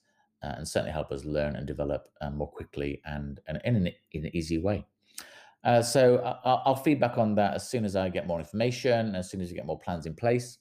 uh, and certainly help us learn and develop uh, more quickly and, and in, an, in an easy way. Uh, so, I'll feedback on that as soon as I get more information, as soon as you get more plans in place.